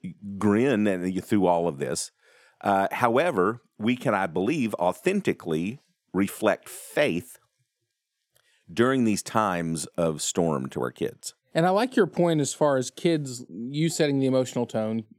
grin and you through all of this. Uh, however, we can I believe authentically reflect faith. During these times of storm to our kids and I like your point as far as kids you setting the emotional tone